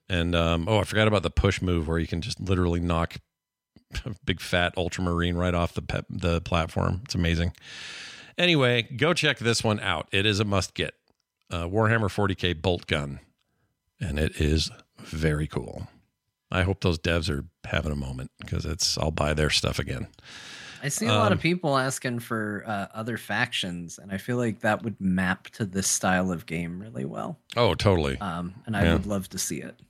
And um, oh, I forgot about the push move where you can just literally knock a big fat ultramarine right off the, pe- the platform it's amazing anyway go check this one out it is a must get uh, warhammer 40k bolt gun and it is very cool i hope those devs are having a moment because it's i'll buy their stuff again I see a lot um, of people asking for uh, other factions, and I feel like that would map to this style of game really well. Oh, totally. Um, and I yeah. would love to see it.